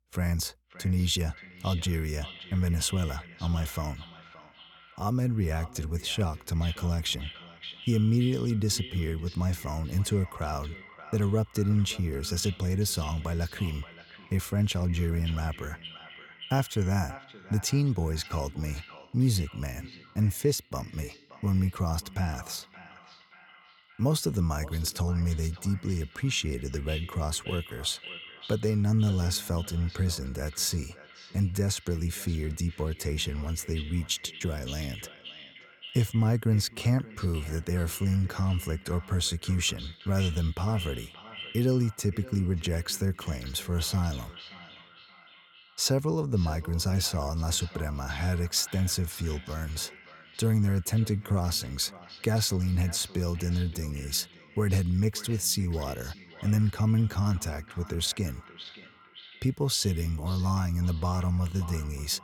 France, Tunisia, Algeria and Venezuela on my phone. Ahmed reacted with shock to my collection. He immediately disappeared with my phone into a crowd that erupted in cheers as it played a song by Lacrim, a French Algerian rapper. After that, the teen boys called me "music man" and fist-bumped me when we crossed paths. Most of the migrants told me they deeply appreciated the Red Cross workers, but they nonetheless felt imprisoned at sea and desperately fear deportation once they reached dry land if migrants can't prove that they are fleeing conflict or persecution rather than poverty italy typically rejects their claims for asylum. several of the migrants i saw in la suprema had extensive fuel burns during their attempted crossings gasoline had spilled in their dinghies where it had mixed with seawater and then come in contact with their skin. People sitting or lying in the bottom of the dinghies